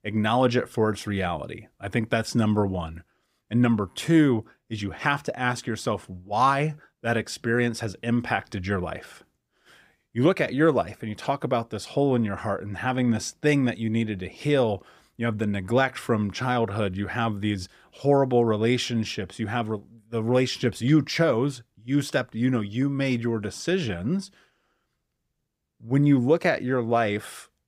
Acknowledge it for its reality. I think that's number one. And number two is you have to ask yourself why that experience has impacted your life. You look at your life and you talk about this hole in your heart and having this thing that you needed to heal. You have the neglect from childhood. You have these horrible relationships. You have re- the relationships you chose, you stepped, you know, you made your decisions. When you look at your life